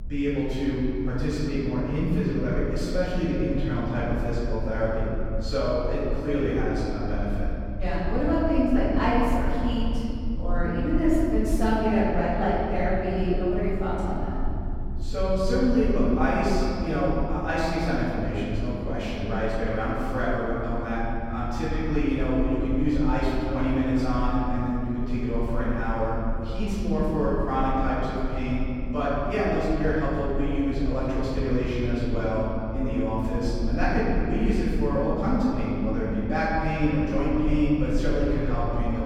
be able to participate more in physical therapy, especially the internal type of physical therapy. So it clearly has a benefit. Yeah. What about things like ice or heat, or even there's been some data on red light therapy. What are your thoughts on that? So certainly, look, ice. You know, ice takes down inflammation. There's no question, right? It's been around forever. We've known that. Um, typically you know you can use ice for 20 minutes on and, and then you could take it off for an hour heat's more for chronic types of pain but yeah and those can be very helpful we use electrical stimulation as well in the office and that could be we use it for all kinds of pain whether it be back pain or joint pain but it certainly can help pain no